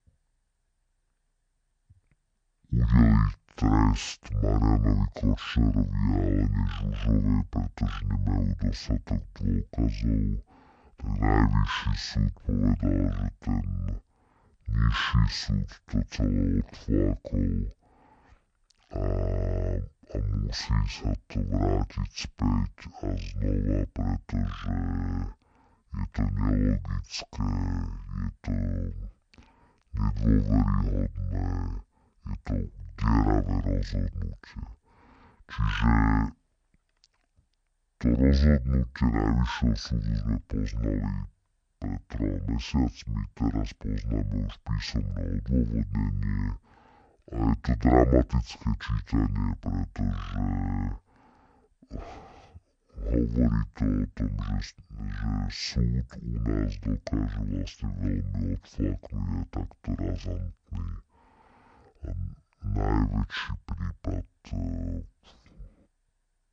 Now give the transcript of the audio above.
udeliť trest Marianovi Kočnerovi a Alene Žužovej, pretože nemajú dostatok dôkazov, tak najvyšší súd povedal, že ten nižší súd to celé odflákol a, a musí sa to vrátiť späť a znova, pretože je to nelogické, je to nedôveryhodné, je to deravé rozhodnutie. Čiže to rozhodnutie najvyššieho súdu sme poznali pred troma mesiacmi, teraz poznáme už písomné odôvodnenie a je to dramatické čítanie, pretože hovorí to o tom, že, že súd u nás dokáže vlastne veľmi odflaknúť aj takto razantný a najväčší prípad uh,